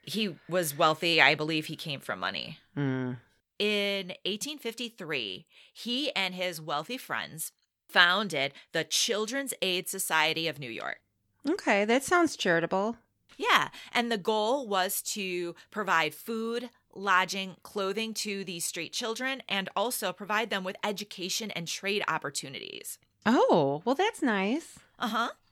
He was wealthy. I believe he came from money. Mm. In 1853, he and his wealthy friends. Founded the Children's Aid Society of New York. Okay, that sounds charitable. Yeah, and the goal was to provide food, lodging, clothing to these street children, and also provide them with education and trade opportunities. Oh, well, that's nice. Uh huh.